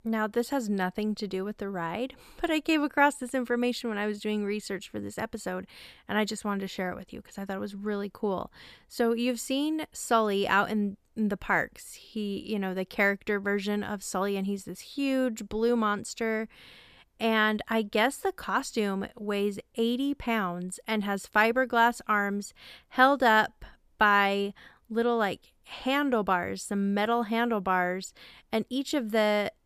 Now, this has nothing to do with the ride, but I came across this information when I was doing research for this episode, and I just wanted to share it with you because I thought it was really cool. So, you've seen Sully out in the parks. He, you know, the character version of Sully, and he's this huge blue monster. And I guess the costume weighs 80 pounds and has fiberglass arms held up by little like. Handlebars, some metal handlebars, and each of the